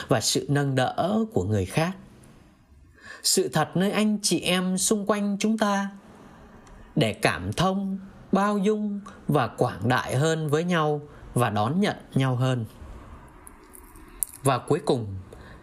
và sự nâng đỡ của người khác sự thật nơi anh chị em xung quanh chúng ta để cảm thông bao dung và quảng đại hơn với nhau và đón nhận nhau hơn và cuối cùng